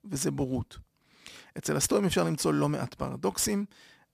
וזה בורות. אצל הסטורים אפשר למצוא לא מעט פרדוקסים,